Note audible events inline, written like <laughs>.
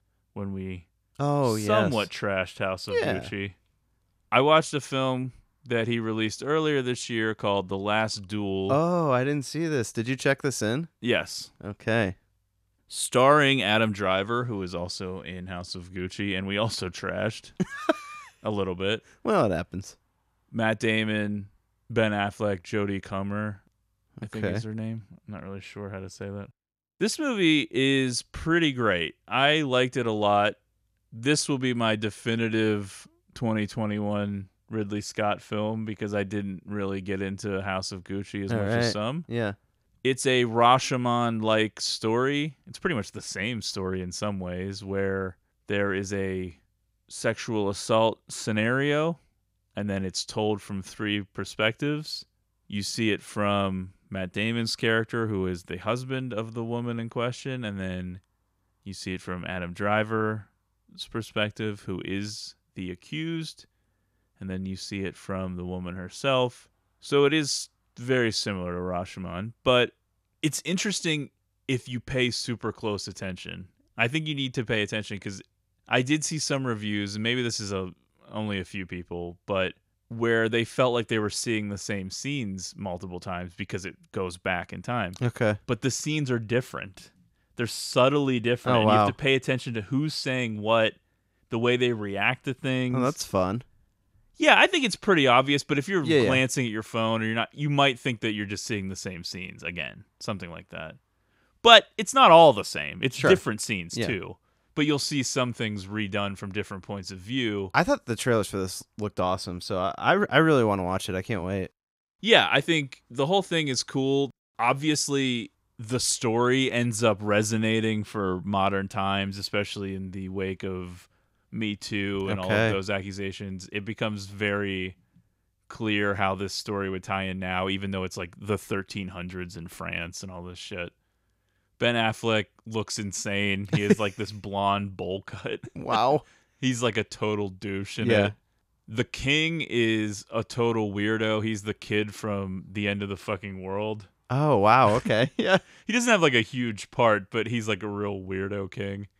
when we Oh yeah somewhat trashed House of yeah. Gucci. I watched a film that he released earlier this year called The Last Duel. Oh, I didn't see this. Did you check this in? Yes. Okay. Starring Adam Driver, who is also in House of Gucci, and we also trashed <laughs> a little bit. Well it happens. Matt Damon, Ben Affleck, Jodie Cummer. I okay. think is her name. I'm not really sure how to say that. This movie is pretty great. I liked it a lot. This will be my definitive 2021 Ridley Scott film because I didn't really get into House of Gucci as All much right. as some. Yeah, it's a Rashomon-like story. It's pretty much the same story in some ways, where there is a sexual assault scenario, and then it's told from three perspectives. You see it from. Matt Damon's character, who is the husband of the woman in question, and then you see it from Adam Driver's perspective, who is the accused, and then you see it from the woman herself. So it is very similar to Rashomon, but it's interesting if you pay super close attention. I think you need to pay attention because I did see some reviews, and maybe this is a only a few people, but. Where they felt like they were seeing the same scenes multiple times because it goes back in time, okay. But the scenes are different, they're subtly different. Oh, and wow. You have to pay attention to who's saying what, the way they react to things. Oh, that's fun! Yeah, I think it's pretty obvious. But if you're yeah, glancing yeah. at your phone or you're not, you might think that you're just seeing the same scenes again, something like that. But it's not all the same, it's sure. different scenes, yeah. too. But you'll see some things redone from different points of view. I thought the trailers for this looked awesome. So I, I, I really want to watch it. I can't wait. Yeah, I think the whole thing is cool. Obviously, the story ends up resonating for modern times, especially in the wake of Me Too and okay. all of those accusations. It becomes very clear how this story would tie in now, even though it's like the 1300s in France and all this shit. Ben Affleck looks insane. He has like this blonde bowl cut. <laughs> wow. He's like a total douche. In yeah. It. The king is a total weirdo. He's the kid from The End of the fucking World. Oh, wow. Okay. Yeah. <laughs> he doesn't have like a huge part, but he's like a real weirdo king,